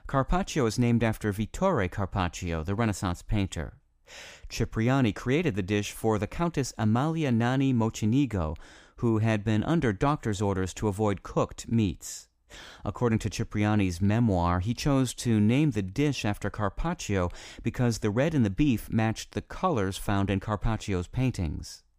Carpaccio is named after Vittore Carpaccio, the Renaissance painter. Cipriani created the dish for the Countess Amalia Nani Mocinigo, who had been under doctor's orders to avoid cooked meats. According to Cipriani's memoir, he chose to name the dish after Carpaccio because the red in the beef matched the colours found in Carpaccio's paintings.